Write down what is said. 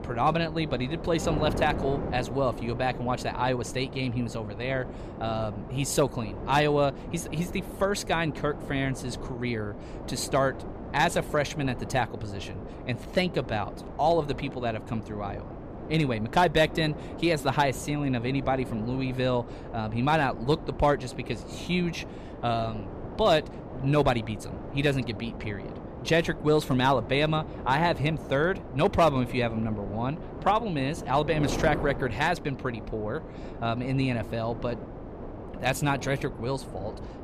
predominantly, but he did play some left tackle as well. If you go back and watch that Iowa State game, he was over there. Um, he's so clean, Iowa. He's he's the first guy in Kirk Ferentz's career to start as a freshman at the tackle position. And think about all of the people that have come through Iowa. Anyway, mckay Becton, he has the highest ceiling of anybody from Louisville. Um, he might not look the part just because he's huge, um, but nobody beats him. He doesn't get beat. Period. Jedrick Wills from Alabama, I have him third. No problem if you have him number one. Problem is Alabama's track record has been pretty poor um, in the NFL, but that's not jedrick wills' fault